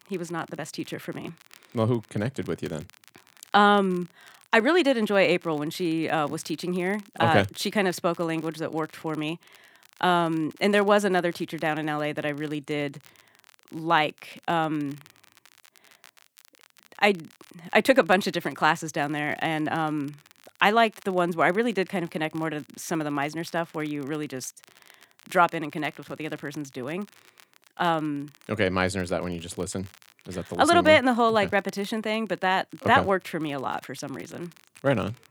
He was not the best teacher for me. Well, who connected with you then? Um, I really did enjoy April when she uh, was teaching here. Uh, okay. She kind of spoke a language that worked for me. Um, and there was another teacher down in LA that I really did like. Um, I, I took a bunch of different classes down there, and um, I liked the ones where I really did kind of connect more to some of the Meisner stuff where you really just drop in and connect with what the other person's doing. Um, okay meisner is that when you just listen is that the a little bit one? in the whole like okay. repetition thing but that that okay. worked for me a lot for some reason right on